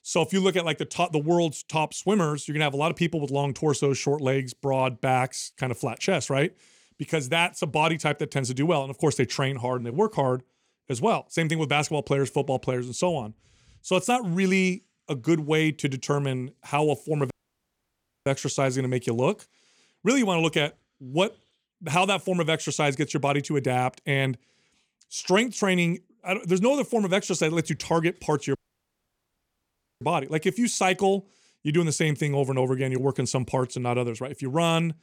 So, if you look at like the top, the world's top swimmers, you're gonna have a lot of people with long torsos, short legs, broad backs, kind of flat chests, right? Because that's a body type that tends to do well. And of course, they train hard and they work hard as well. Same thing with basketball players, football players, and so on. So it's not really a good way to determine how a form of exercise is going to make you look really you want to look at what how that form of exercise gets your body to adapt and strength training there's no other form of exercise that lets you target parts of your body like if you cycle you're doing the same thing over and over again you're working some parts and not others right if you run